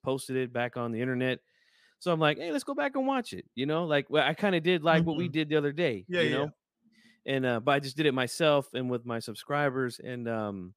posted it back on the internet. So I'm like, hey, let's go back and watch it. You know, like well, I kind of did like mm-hmm. what we did the other day. Yeah, you yeah. know. And uh, but I just did it myself and with my subscribers. And um